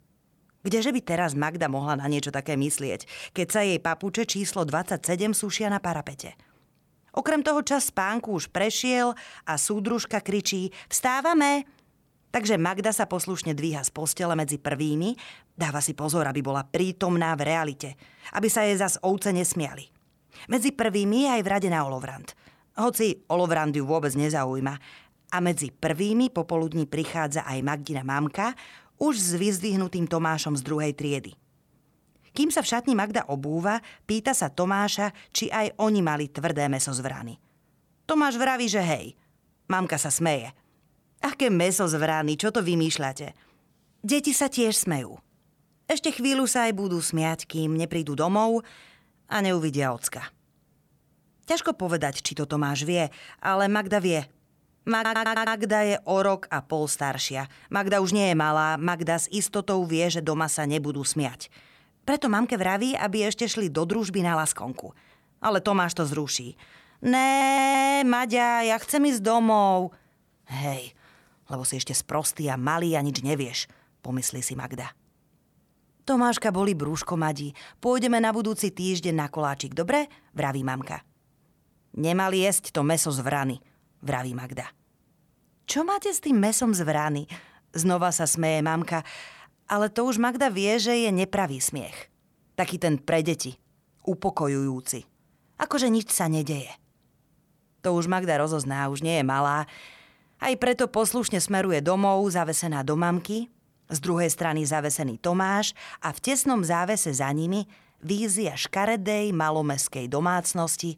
Kdeže by teraz Magda mohla na niečo také myslieť, keď sa jej papuče číslo 27 sušia na parapete? Okrem toho čas spánku už prešiel a súdružka kričí Vstávame! Takže Magda sa poslušne dvíha z postele medzi prvými, dáva si pozor, aby bola prítomná v realite, aby sa jej zas ovce nesmiali. Medzi prvými je aj v rade na olovrant hoci o vôbec nezaujíma. A medzi prvými popoludní prichádza aj Magdina mamka už s vyzdvihnutým Tomášom z druhej triedy. Kým sa v šatni Magda obúva, pýta sa Tomáša, či aj oni mali tvrdé meso z vrany. Tomáš vraví, že hej. Mamka sa smeje. Aké meso z vrany, čo to vymýšľate? Deti sa tiež smejú. Ešte chvíľu sa aj budú smiať, kým neprídu domov a neuvidia ocka. Ťažko povedať, či to Tomáš vie, ale Magda vie. Magda je o rok a pol staršia. Magda už nie je malá, Magda s istotou vie, že doma sa nebudú smiať. Preto mamke vraví, aby ešte šli do družby na laskonku. Ale Tomáš to zruší. Ne, Maďa, ja chcem ísť domov. Hej, lebo si ešte sprostý a malý a nič nevieš, pomyslí si Magda. Tomáška boli brúško, Madi. Pôjdeme na budúci týždeň na koláčik, dobre? Vraví mamka. Nemali jesť to meso z vrany, vraví Magda. Čo máte s tým mesom z vrany? Znova sa smeje mamka, ale to už Magda vie, že je nepravý smiech. Taký ten pre deti, upokojujúci. Akože nič sa nedeje. To už Magda rozozná, už nie je malá. Aj preto poslušne smeruje domov zavesená do mamky, z druhej strany zavesený Tomáš a v tesnom závese za nimi vízia škaredej malomeskej domácnosti